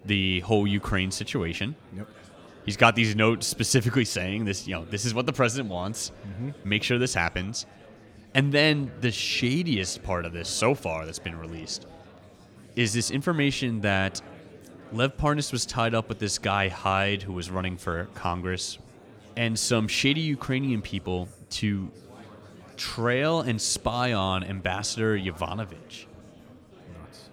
the whole Ukraine situation. Yep. He's got these notes specifically saying this. You know, this is what the president wants. Mm-hmm. Make sure this happens. And then the shadiest part of this so far that's been released is this information that Lev Parnas was tied up with this guy Hyde, who was running for Congress, and some shady Ukrainian people to trail and spy on Ambassador Yovanovitch,